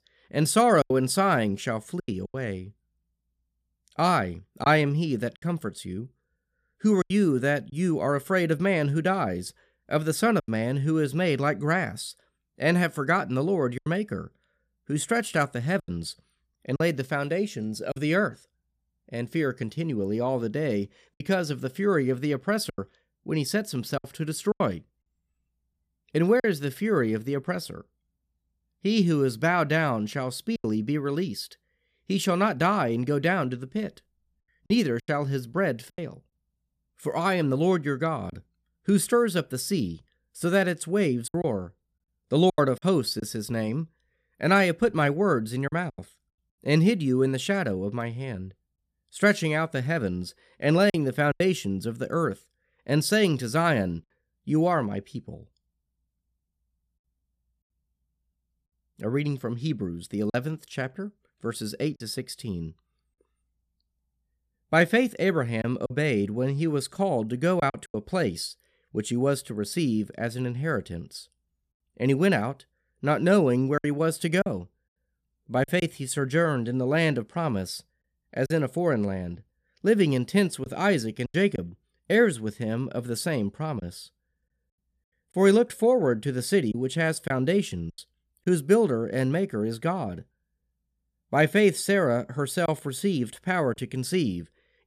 and sorrow and sighing shall flee away. I, I am he that comforts you. Who are you that you are afraid of man who dies, of the Son of man who is made like grass, and have forgotten the Lord your Maker, who stretched out the heavens, and laid the foundations of the earth, and fear continually all the day because of the fury of the oppressor when he sets himself to destroy. And where is the fury of the oppressor? He who is bowed down shall speedily be released. He shall not die and go down to the pit, neither shall his bread fail. For I am the Lord your God, who stirs up the sea so that its waves roar. The Lord of hosts is his name, and I have put my words in your mouth. And hid you in the shadow of my hand, stretching out the heavens, and laying the foundations of the earth, and saying to Zion, You are my people. A reading from Hebrews, the eleventh chapter, verses eight to sixteen. By faith Abraham obeyed when he was called to go out to a place which he was to receive as an inheritance. And he went out, not knowing where he was to go. By faith he sojourned in the land of promise, as in a foreign land, living in tents with Isaac and Jacob, heirs with him of the same promise. For he looked forward to the city which has foundations, whose builder and maker is God. By faith Sarah herself received power to conceive,